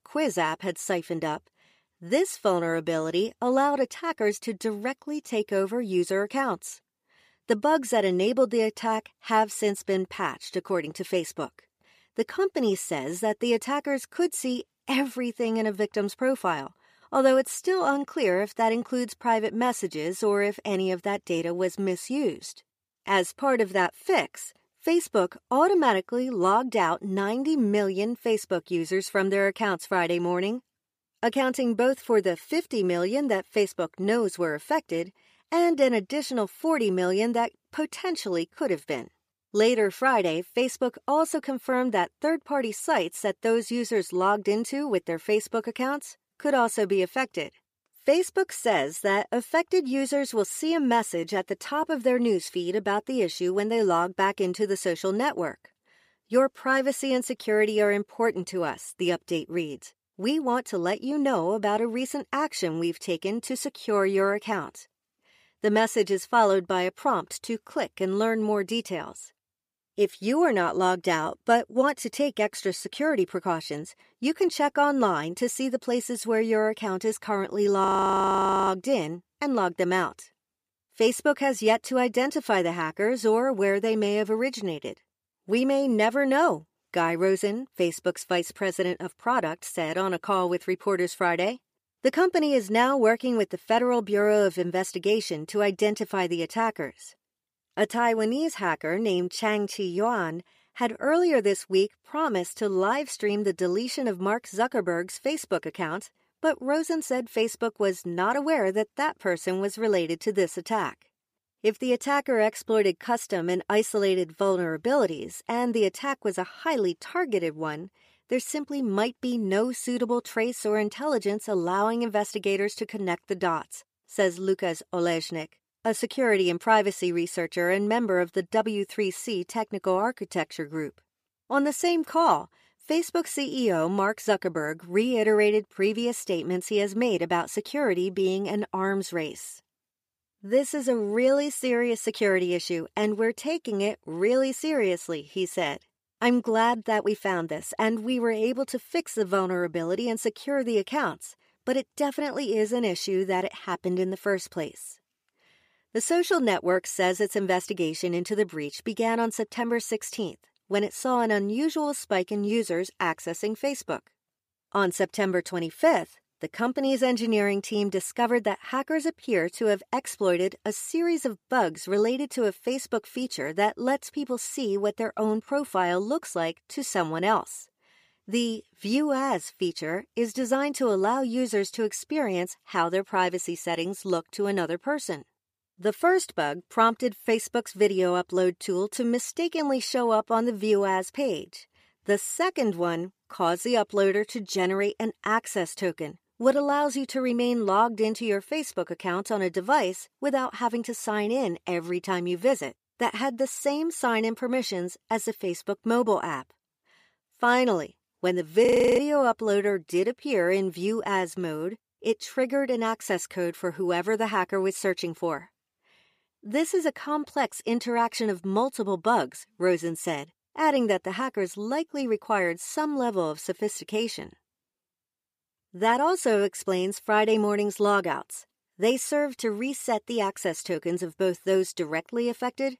quiz app had siphoned up, this vulnerability allowed attackers to directly take over user accounts. The bugs that enabled the attack have since been patched, according to Facebook. The company says that the attackers could see everything in a victim's profile, although it's still unclear if that includes private messages or if any of that data was misused. As part of that fix, Facebook automatically logged out 90 million Facebook users from their accounts Friday morning, accounting both for the 50 million that Facebook knows were affected and an additional 40 million that potentially could have been later friday facebook also confirmed that third-party sites that those users logged into with their facebook accounts could also be affected facebook says that affected users will see a message at the top of their newsfeed about the issue when they log back into the social network your privacy and security are important to us the update reads we want to let you know about a recent action we've taken to secure your account the message is followed by a prompt to click and learn more details. If you are not logged out but want to take extra security precautions, you can check online to see the places where your account is currently logged in and log them out. Facebook has yet to identify the hackers or where they may have originated. We may never know, Guy Rosen, Facebook's vice president of product, said on a call with reporters Friday. The company is now working with the Federal Bureau of Investigation to identify the attackers. A Taiwanese hacker named Chang Chi Yuan had earlier this week promised to livestream the deletion of Mark Zuckerberg's Facebook account, but Rosen said Facebook was not aware that that person was related to this attack. If the attacker exploited custom and isolated vulnerabilities and the attack was a highly targeted one, there simply might be no suitable trace or intelligence allowing investigators to connect the dots, says Lukas Olejnik, a security and privacy researcher and member of the W3C Technical Architecture Group. On the same call, Facebook CEO Mark Zuckerberg reiterated previous statements he has made about security being an arms race. This is a really serious security issue, and we're taking it really seriously, he said. I'm glad that we found this and we were able to fix the vulnerability and secure the accounts, but it definitely is an issue that it happened in the first place. The social network says its investigation into the breach began on September 16th when it saw an unusual spike in users accessing Facebook. On September 25th, The company's engineering team discovered that hackers appear to have exploited a series of bugs related to a Facebook feature that lets people see what their own profile looks like to someone else. The View As feature is designed to allow users to experience how their privacy settings look to another person. The first bug prompted Facebook's video upload tool to mistakenly show up on the View As page. The second one caused the uploader to generate an access token. What allows you to remain logged into your Facebook account on a device without having to sign in every time you visit, that had the same sign in permissions as the Facebook mobile app. Finally, when the video uploader did appear in View As mode, it triggered an access code for whoever the hacker was searching for. This is a complex interaction of multiple bugs, Rosen said, adding that the hackers likely required some level of sophistication that also explains friday morning's logouts they serve to reset the access tokens of both those directly affected